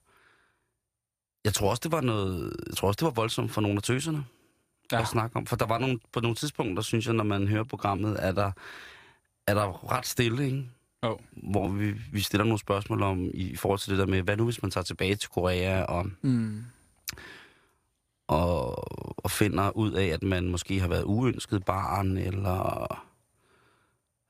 jeg tror også, det var noget... Jeg tror også, det var voldsomt for nogle af tøserne ja. at snakke om. For der var nogle, på nogle tidspunkter, der synes jeg, når man hører programmet, er der, er der ret stille, ikke? Oh. Hvor vi, vi stiller nogle spørgsmål om i forhold til det der med, hvad nu, hvis man tager tilbage til Korea og... Mm og, finder ud af, at man måske har været uønsket barn, eller